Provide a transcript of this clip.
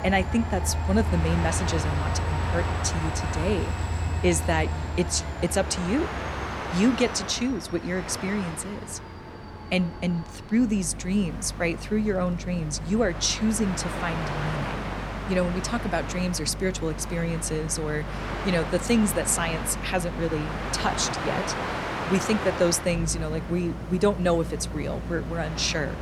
and i think that's one of the main messages i want to impart to you today is that it's it's up to you you get to choose what your experience is and, and through these dreams right through your own dreams you are choosing to find meaning you know when we talk about dreams or spiritual experiences or you know the things that science hasn't really touched yet we think that those things you know like we we don't know if it's real we're, we're unsure